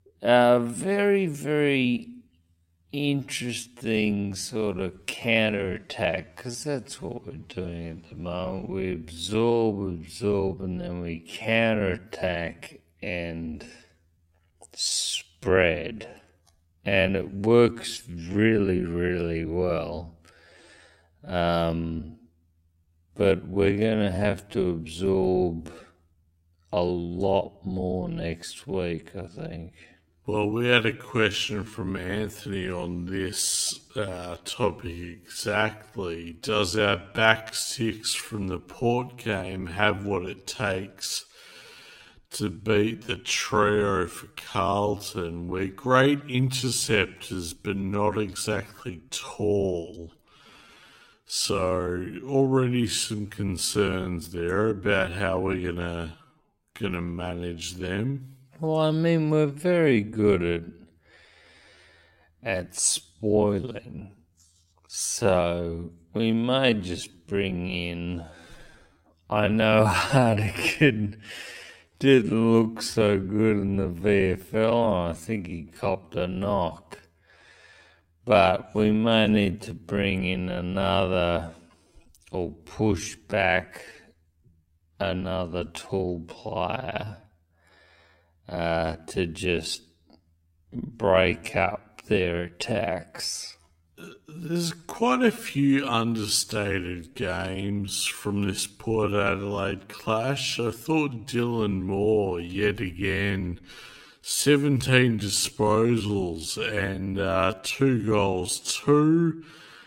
uh, very very interesting sort of counter attack because that's what we're doing at the moment. We absorb absorb and then we counter attack and spread, and it works really really well. Um, but we're going to have to absorb. A lot more next week, I think well, we had a question from Anthony on this uh, topic exactly. Does our back six from the port game have what it takes to beat the trio for Carlton? We're great interceptors, but not exactly tall, so already some concerns there about how we're going to going to manage them Well, I mean we're very good at at spoiling, so we may just bring in I know Hardikin didn't look so good in the VFL, and I think he copped a knock, but we may need to bring in another or push back. Another tall player uh, to just break up their attacks. There's quite a few understated games from this Port Adelaide clash. I thought Dylan Moore, yet again, 17 disposals and uh, two goals, two,